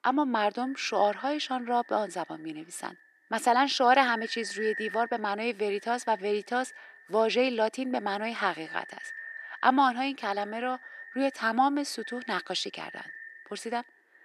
اما مردم شعارهایشان را به آن زبان می نویسند مثلا شعار همه چیز روی دیوار به معنای وریتاس و وریتاس واژه لاتین به معنای حقیقت است اما آنها این کلمه را رو روی تمام سطوح نقاشی کردند پرسیدم